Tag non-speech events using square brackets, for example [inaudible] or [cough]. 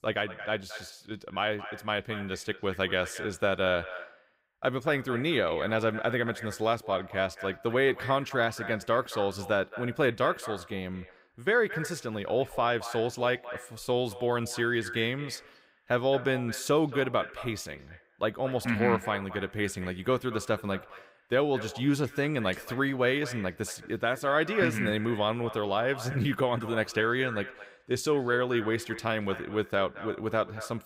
like i i just just it's my it's my opinion to stick with i guess is that uh i've been playing through neo and as i i think i mentioned this last podcast like the way it contrasts against dark souls is that when you play a dark souls game very consistently all five souls like souls born series games have all been so good about pacing like almost mm-hmm. horrifyingly good at pacing like you go through the stuff and like they'll just use a thing in like three ways and like this that's our ideas [clears throat] and they move on with their lives and you go on to the next area and like they so rarely waste your time with it without without some